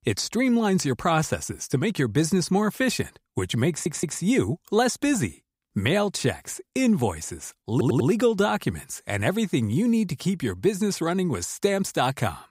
It streamlines your processes to make your business more efficient, which makes you less busy. Mail checks, invoices, legal documents, and everything you need to keep your business running with Stamps.com.